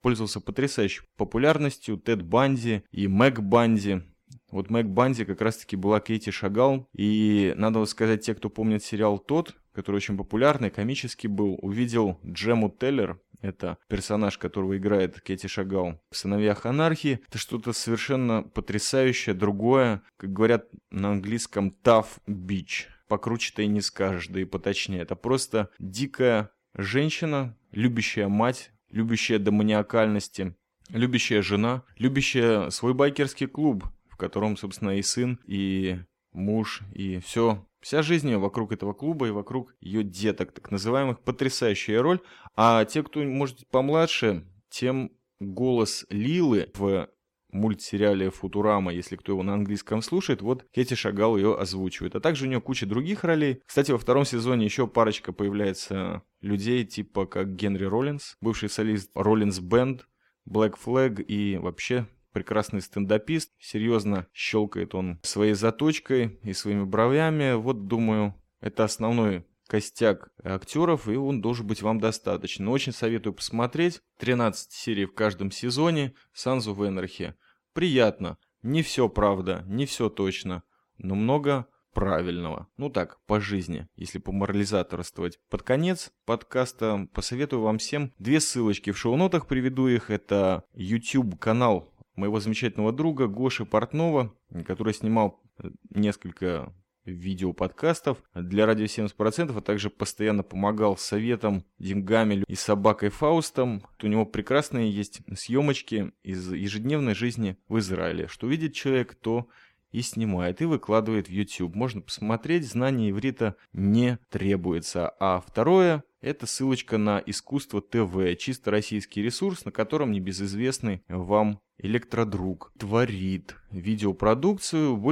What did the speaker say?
пользовался потрясающей популярностью. Тед Банди и Мэг Банди. Вот Мэг Банди как раз-таки была Кэти Шагал. И, надо вот сказать, те, кто помнит сериал «Тот», который очень популярный, комический был, увидел Джему Теллер... Это персонаж, которого играет Кэти Шагал в «Сыновьях анархии». Это что-то совершенно потрясающее, другое, как говорят на английском tough Бич". bitch». Покруче-то и не скажешь, да и поточнее. Это просто дикая женщина, любящая мать, любящая до маниакальности, любящая жена, любящая свой байкерский клуб, в котором, собственно, и сын, и муж и все. Вся жизнь ее вокруг этого клуба и вокруг ее деток, так называемых, потрясающая роль. А те, кто может быть помладше, тем голос Лилы в мультсериале «Футурама», если кто его на английском слушает, вот Кэти Шагал ее озвучивает. А также у нее куча других ролей. Кстати, во втором сезоне еще парочка появляется людей, типа как Генри Роллинс, бывший солист Роллинс Бенд, Блэк Флэг и вообще прекрасный стендапист, серьезно щелкает он своей заточкой и своими бровями. Вот, думаю, это основной костяк актеров, и он должен быть вам достаточно. Но очень советую посмотреть 13 серий в каждом сезоне «Санзу в Энархе. Приятно. Не все правда, не все точно, но много правильного. Ну так, по жизни, если по Под конец подкаста посоветую вам всем две ссылочки в шоу-нотах. Приведу их. Это YouTube-канал Моего замечательного друга Гоши Портнова, который снимал несколько видеоподкастов для радио 70%, а также постоянно помогал советам, деньгами и собакой Фаустом, у него прекрасные есть съемочки из ежедневной жизни в Израиле. Что видит человек, то и снимает, и выкладывает в YouTube. Можно посмотреть, знание иврита не требуется. А второе, это ссылочка на Искусство ТВ, чисто российский ресурс, на котором небезызвестный вам электродруг творит видеопродукцию.